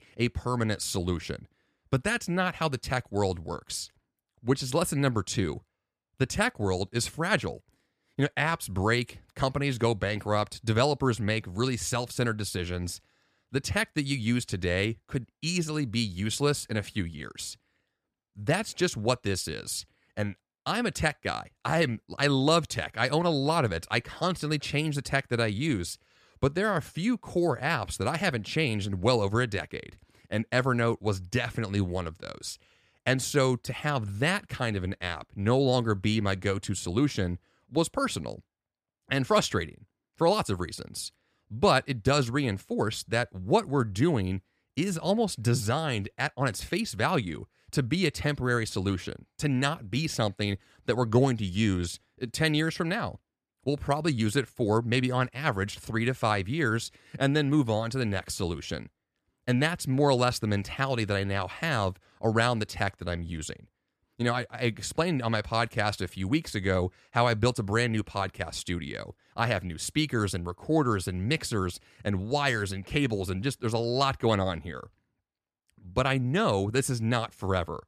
a permanent solution. But that's not how the tech world works. Which is lesson number 2. The tech world is fragile. You know apps break, companies go bankrupt, developers make really self-centered decisions. The tech that you use today could easily be useless in a few years. That's just what this is and I'm a tech guy. I am I love tech. I own a lot of it. I constantly change the tech that I use. But there are a few core apps that I haven't changed in well over a decade. And Evernote was definitely one of those. And so to have that kind of an app no longer be my go-to solution was personal and frustrating for lots of reasons. But it does reinforce that what we're doing is almost designed at, on its face value to be a temporary solution, to not be something that we're going to use 10 years from now. We'll probably use it for maybe on average three to five years and then move on to the next solution. And that's more or less the mentality that I now have around the tech that I'm using. You know, I, I explained on my podcast a few weeks ago how I built a brand new podcast studio. I have new speakers and recorders and mixers and wires and cables, and just there's a lot going on here. But I know this is not forever.